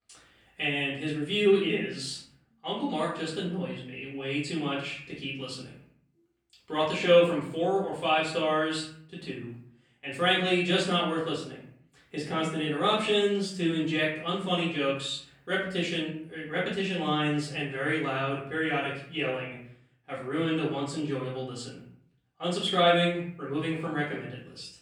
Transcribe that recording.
And his review is Uncle Mark just annoys me way too much to keep listening. Brought the show from four or five stars to two. And frankly, just not worth listening. His constant interruptions to inject unfunny jokes, repetition, repetition lines, and very loud periodic yelling have ruined a once enjoyable listen. Unsubscribing, removing from recommended list.